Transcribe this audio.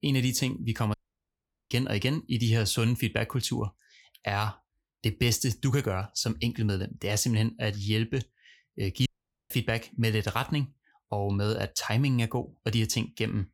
en af de ting, vi kommer igen og igen i de her sunde feedbackkulturer, er det bedste, du kan gøre som enkelt medlem. Det er simpelthen at hjælpe giveren af feedback med lidt retning og med, at timingen er god og de her ting gennem